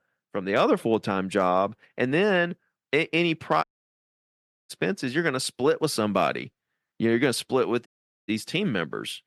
from the other full time job and then any pro- expenses you're going to split with somebody you're going to split with these team members